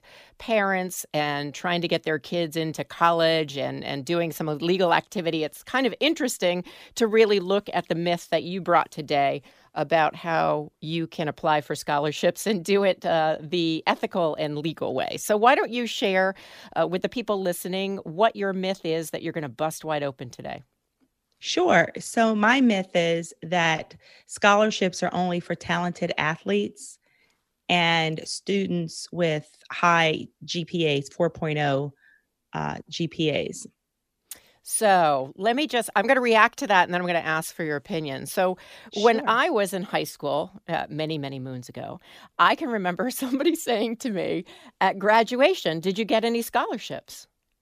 parents and trying to get their kids into college and, and doing some legal activity, it's kind of interesting to really look at the myth that you brought today about how you can apply for scholarships and do it uh, the ethical and legal way. So, why don't you share uh, with the people listening what your myth is that you're going to bust wide open today? Sure. So my myth is that scholarships are only for talented athletes and students with high GPAs, 4.0 uh, GPAs. So let me just, I'm going to react to that and then I'm going to ask for your opinion. So sure. when I was in high school uh, many, many moons ago, I can remember somebody saying to me at graduation, did you get any scholarships?